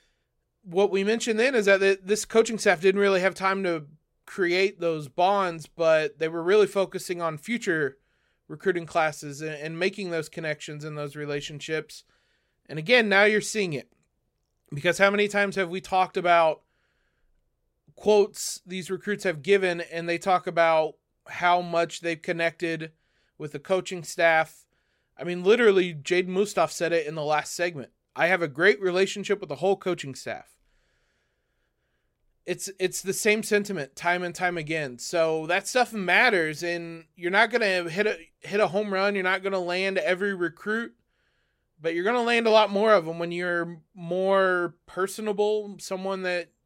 What we mentioned then is that the, this coaching staff didn't really have time to create those bonds, but they were really focusing on future. Recruiting classes and making those connections and those relationships. And again, now you're seeing it because how many times have we talked about quotes these recruits have given and they talk about how much they've connected with the coaching staff? I mean, literally, Jade Mustaf said it in the last segment I have a great relationship with the whole coaching staff. It's it's the same sentiment time and time again. So that stuff matters and you're not going to hit a hit a home run, you're not going to land every recruit, but you're going to land a lot more of them when you're more personable, someone that